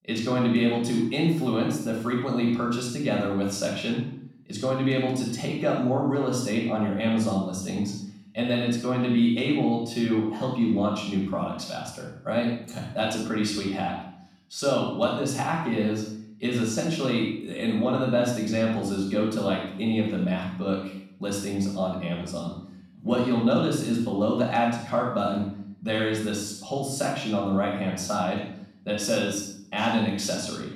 It's going to be able to influence the frequently purchased together with section. It's going to be able to take up more real estate on your Amazon listings. And then it's going to be able to help you launch new products faster. Right. Okay. That's a pretty sweet hack. So, what this hack is, is essentially and one of the best examples is go to like any of the Macbook listings on Amazon. What you'll notice is below the add to cart button there is this whole section on the right hand side that says add an accessory,